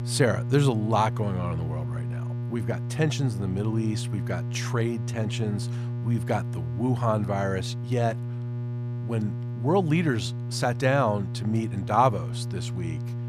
Sarah, there's a lot going on in the world right now. We've got tensions in the Middle East. We've got trade tensions. We've got the Wuhan virus. Yet, when world leaders sat down to meet in Davos this week,